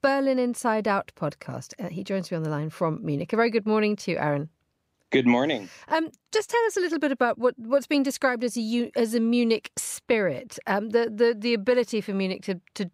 Bur- an Inside Out podcast. Uh, he joins me on the line from Munich. A very good morning to you, Aaron. Good morning. Um, just tell us a little bit about what, what's being described as a, as a Munich spirit, um, the, the, the ability for Munich to, to